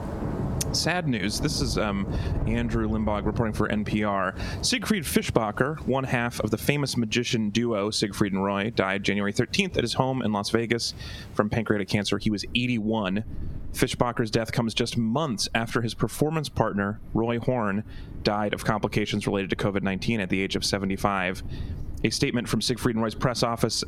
Sad news. This is um, Andrew Limbaugh reporting for NPR. Siegfried Fischbacher, one half of the famous magician duo Siegfried and Roy, died January 13th at his home in Las Vegas from pancreatic cancer. He was 81. Fischbacher's death comes just months after his performance partner, Roy Horn, died of complications related to COVID 19 at the age of 75. A statement from Siegfried and Roy's press office